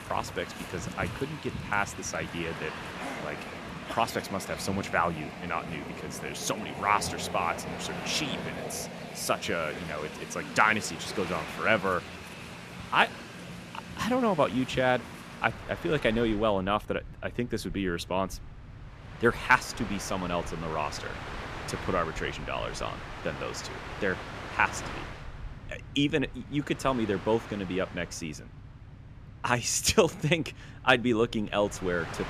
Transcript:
prospects because I couldn't get past this idea that like prospects must have so much value in otnew because there's so many roster spots and they're so cheap and it's such a you know it's it's like dynasty it just goes on forever. I I don't know about you, Chad. I th- I feel like I know you well enough that I, I think this would be your response. There has to be someone else on the roster to put arbitration dollars on than those two. There. Has to be. Even you could tell me they're both going to be up next season. I still think I'd be looking elsewhere to